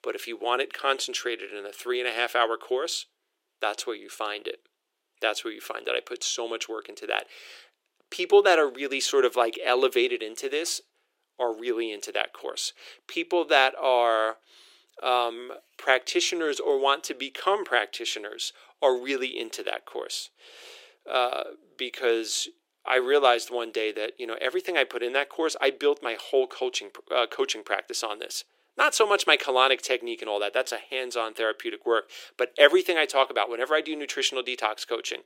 But if you want it concentrated in a three and a half hour course, that's where you find it. That's where you find that I put so much work into that. People that are really sort of like elevated into this are really into that course. People that are um, practitioners or want to become practitioners are really into that course uh because i realized one day that you know everything i put in that course i built my whole coaching uh, coaching practice on this not so much my colonic technique and all that that's a hands on therapeutic work but everything i talk about whenever i do nutritional detox coaching